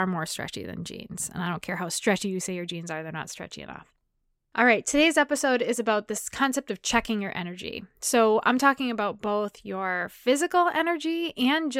more stretchy than jeans. And I don't care how stretchy you say your jeans are, they're not stretchy enough. All right. Today's episode is about this concept of checking your energy. So I'm talking about both your physical energy and